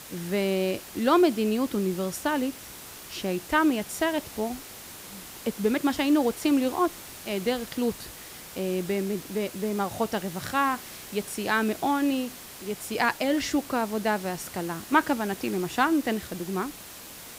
ולא מדיניות אוניברסלית שהייתה מייצרת פה את באמת מה שהיינו רוצים לראות, היעדר תלות ב- ב- במערכות הרווחה, יציאה מעוני, יציאה אל שוק העבודה וההשכלה. מה כוונתי למשל? אני לך דוגמה.